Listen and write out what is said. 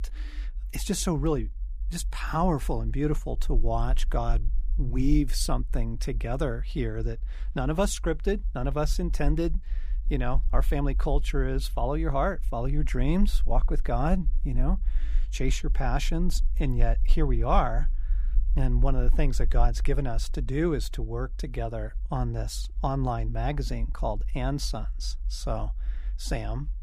It's just so really just powerful and beautiful to watch God weave something together here that none of us scripted, none of us intended, you know, our family culture is follow your heart, follow your dreams, walk with God, you know, chase your passions and yet here we are. And one of the things that God's given us to do is to work together on this online magazine called Ansons. So Sam,